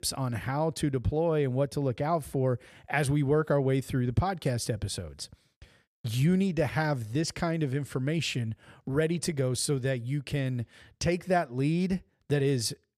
on how to deploy and what to look out for as we work our way through the podcast episodes. You need to have this kind of information ready to go so that you can take that lead that is